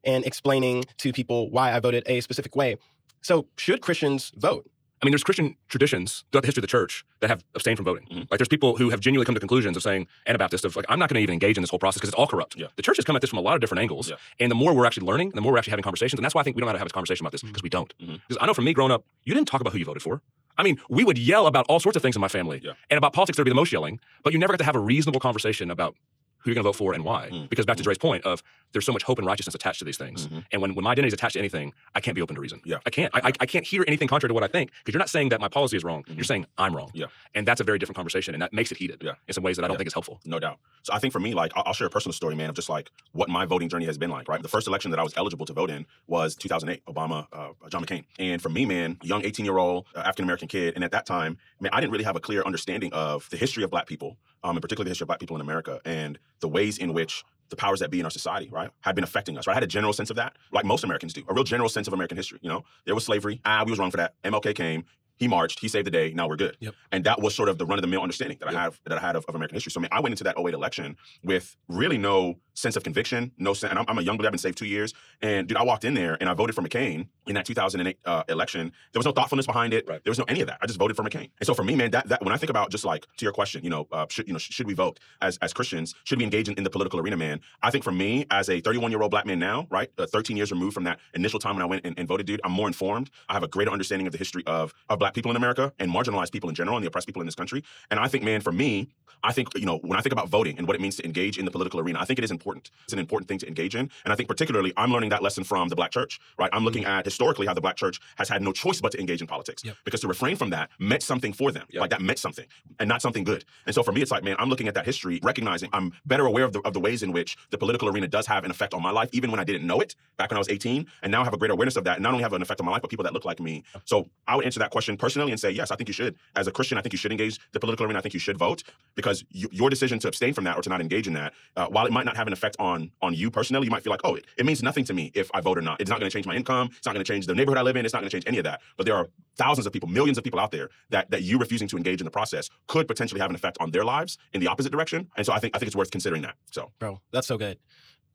and explaining to people why i voted a specific way so should christians vote i mean there's christian traditions throughout the history of the church that have abstained from voting mm-hmm. like there's people who have genuinely come to conclusions of saying anabaptist of like i'm not going to even engage in this whole process because it's all corrupt yeah the church has come at this from a lot of different angles yeah. and the more we're actually learning and the more we're actually having conversations and that's why i think we don't know how to have a conversation about this because mm-hmm. we don't mm-hmm. because i know from me growing up you didn't talk about who you voted for i mean we would yell about all sorts of things in my family yeah. and about politics there'd be the most yelling but you never got to have a reasonable conversation about who you're going to vote for and why. Mm. Because back mm. to Dre's point of there's so much hope and righteousness attached to these things. Mm-hmm. And when, when my identity is attached to anything, I can't be open to reason. Yeah. I can't. I, yeah. I, I can't hear anything contrary to what I think because you're not saying that my policy is wrong. Mm-hmm. You're saying I'm wrong. Yeah. And that's a very different conversation, and that makes it heated yeah. in some ways that I don't yeah. think is helpful. No doubt so i think for me like I'll, I'll share a personal story man of just like what my voting journey has been like right the first election that i was eligible to vote in was 2008 obama uh, john mccain and for me man young 18 year old uh, african american kid and at that time man i didn't really have a clear understanding of the history of black people um, and particularly the history of black people in america and the ways in which the powers that be in our society right had been affecting us right i had a general sense of that like most americans do a real general sense of american history you know there was slavery ah we was wrong for that mlk came he marched he saved the day now we're good yep and that was sort of the run-of-the-mill understanding that i yep. had that i had of, of american history so man, i went into that 08 election with really no sense of conviction no sense, and I'm, I'm a young believer i've been saved two years and dude i walked in there and i voted for mccain in that 2008 uh, election there was no thoughtfulness behind it right. there was no any of that i just voted for mccain and so for me man that that when i think about just like to your question you know uh should you know sh- should we vote as as christians should we engage in, in the political arena man i think for me as a 31 year old black man now right 13 years removed from that initial time when i went and, and voted dude i'm more informed i have a greater understanding of the history of of black people in America and marginalized people in general and the oppressed people in this country. And I think, man, for me, I think, you know, when I think about voting and what it means to engage in the political arena, I think it is important. It's an important thing to engage in. And I think, particularly, I'm learning that lesson from the black church, right? I'm looking mm-hmm. at historically how the black church has had no choice but to engage in politics. Yeah. Because to refrain from that meant something for them. Yeah. Like, that meant something and not something good. And so for me it's like man I'm looking at that history recognizing I'm better aware of the of the ways in which the political arena does have an effect on my life even when I didn't know it back when I was 18 and now I have a greater awareness of that and not only have an effect on my life but people that look like me. So I would answer that question personally and say yes I think you should. As a Christian I think you should engage the political arena. I think you should vote because you, your decision to abstain from that or to not engage in that uh, while it might not have an effect on on you personally, you might feel like, oh, it, it means nothing to me if I vote or not. It's not going to change my income. It's not going to change the neighborhood I live in. It's not going to change any of that. But there are thousands of people, millions of people out there that that you refusing to engage in the process could potentially have an effect on their lives in the opposite direction. And so I think I think it's worth considering that. So, bro, that's so good.